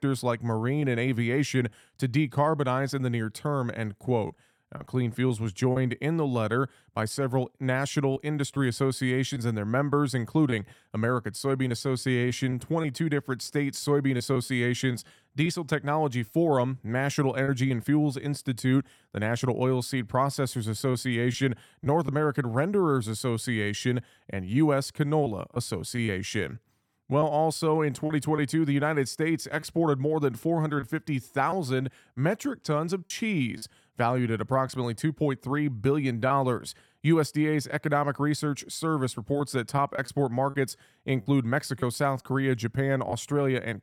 like marine and aviation to decarbonize in the near term end quote now, Clean Fuels was joined in the letter by several national industry associations and their members, including American Soybean Association, 22 different states' soybean associations, Diesel Technology Forum, National Energy and Fuels Institute, the National Oil Seed Processors Association, North American Renderers Association, and U.S. Canola Association. Well, also in 2022, the United States exported more than 450,000 metric tons of cheese, Valued at approximately $2.3 billion. USDA's Economic Research Service reports that top export markets include Mexico, South Korea, Japan, Australia, and